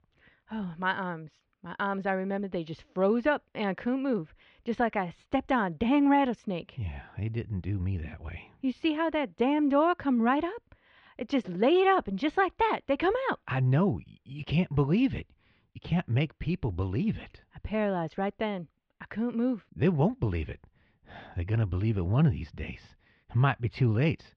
Oh, my arms. My arms, I remember they just froze up and I couldn't move. Just like I stepped on a dang rattlesnake. Yeah, they didn't do me that way. You see how that damn door come right up? It just laid up and just like that they come out. I know, you can't believe it. You can't make people believe it. I paralyzed right then. I couldn't move. They won't believe it. They're gonna believe it one of these days. It might be too late.